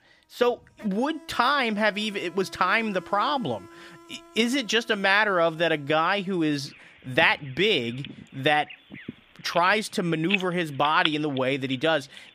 So would time have even—it was time the problem. Is it just a matter of that a guy who is that big that tries to maneuver his body in the way that he does,